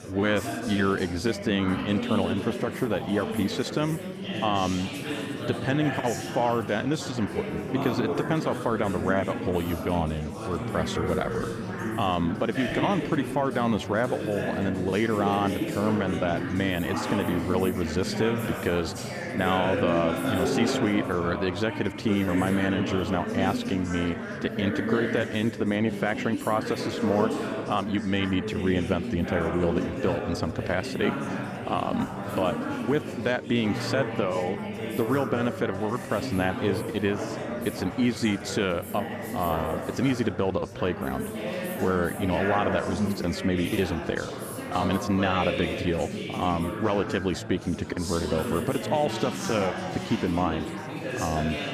with your existing internal infrastructure, that ERP system, um, Depending how far down, and this is important because it depends how far down the rabbit hole you've gone in WordPress or whatever. Um, but if you've gone pretty far down this rabbit hole, and then later on determined that man, it's going to be really resistive because now the you know C suite or the executive team or my manager is now asking me to integrate that into the manufacturing processes more. Um, you may need to reinvent the entire wheel that you've built in some capacity. Um, but with that being said, though the real benefit of wordpress and that is it is it's an easy to up, uh it's an easy to build a playground where you know a lot of that resistance maybe isn't there um and it's not a big deal um relatively speaking to convert it over but it's all stuff to to keep in mind um,